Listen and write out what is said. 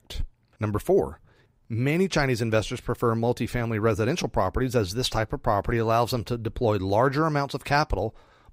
Number four, many Chinese investors prefer multifamily residential properties as this type of property allows them to deploy larger amounts of capital.